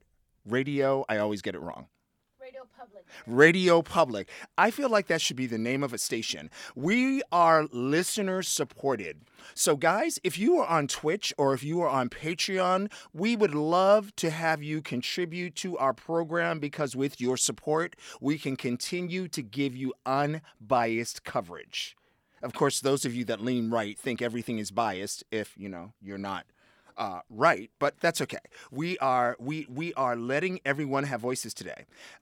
Radio. I always get it wrong. Public radio public, I feel like that should be the name of a station. We are listener supported, so guys, if you are on Twitch or if you are on Patreon, we would love to have you contribute to our program because with your support, we can continue to give you unbiased coverage. Of course, those of you that lean right think everything is biased if you know you're not. Uh, right but that's okay we are we, we are letting everyone have voices today